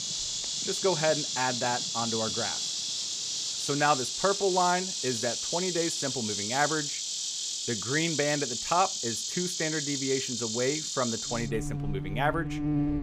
just go ahead and add that onto our graph so now this purple line is that 20-day simple moving average the green band at the top is two standard deviations away from the 20-day simple moving average